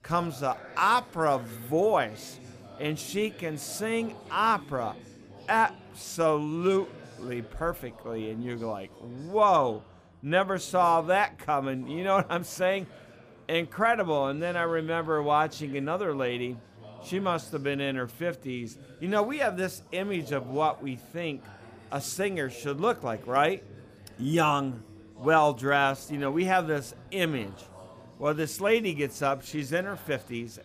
comes an opera voice and she can sing opera absolutely perfectly. And you're like, whoa, never saw that coming. You know what I'm saying? Incredible, and then I remember watching another lady. She must have been in her fifties. You know, we have this image of what we think a singer should look like, right? Young, well dressed. You know, we have this image. Well, this lady gets up. She's in her fifties,